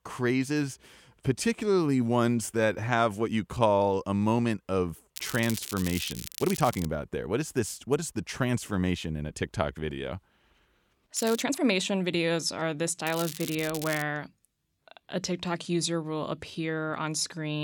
crazes, particularly ones that have what you call a moment of transformation. What are we talking about there? What is this? What is the transformation in a TikTok video? So, transformation videos are this style of video where a TikTok user will appear on